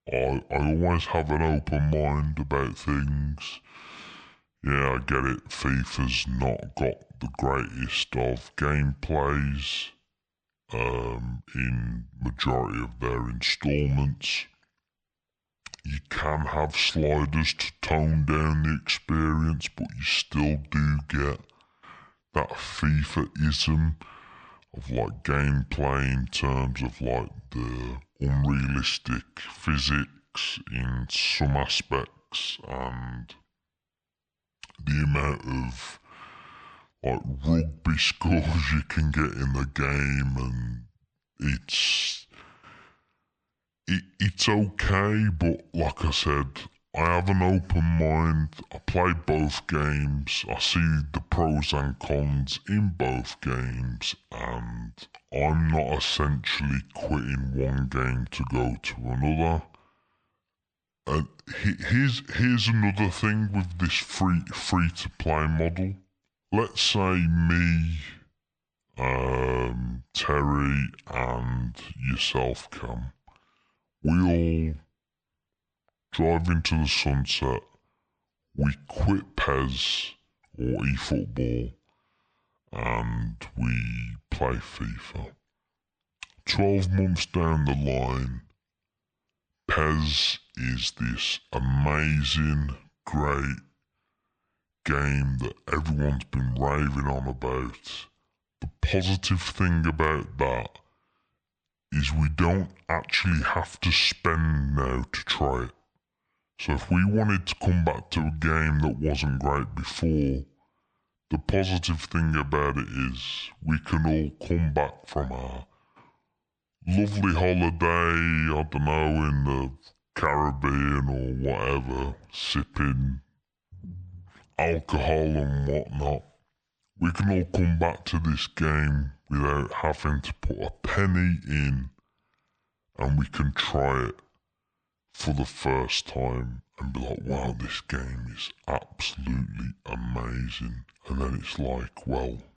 I, I always have an open mind about things yeah i get it fifa's not got the greatest of gameplays um, in majority of their installments you can have sliders to tone down the experience but you still do get that fifa ism of like gameplay in terms of like the unrealistic physics in some aspects and the amount of like rugby scores you can get in the game and it's it's okay, but like I said, I have an open mind. I play both games. I see the pros and cons in both games, and I'm not essentially quitting one game to go to another. And here's here's another thing with this free free to play model. Let's say me, um, Terry, and yourself, Cam. We all drive into the sunset. We quit Pez or eFootball, and we play FIFA. Twelve months down the line. Pez is this amazing great game that everyone's been raving on about. The positive thing about that is we don't actually have to spend now to try it. So if we wanted to come back to a game that wasn't great before, the positive thing about it is we can all come back from our lovely holiday, I dunno, in the Caribbean or whatever, sipping alcohol and whatnot. We can all come back to this game without having to put a penny in and we can try it. For the first time, and be like, wow, "Wow, this game is absolutely amazing," and then it's like, "Well,